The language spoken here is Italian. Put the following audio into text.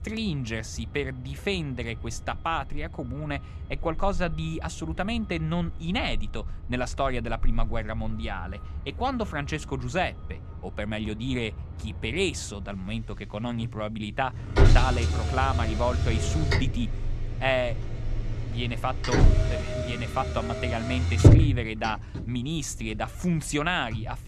per difendere questa patria comune è qualcosa di assolutamente non inedito nella storia della Prima Guerra Mondiale e quando Francesco Giuseppe, o per meglio dire chi per esso, dal momento che con ogni probabilità tale proclama rivolto ai sudditi è Viene fatto, viene fatto materialmente scrivere da ministri e da funzionari